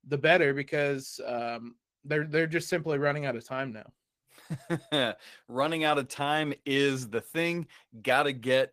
the better because um, they're they're just simply running out of time now. running out of time is the thing. Got to get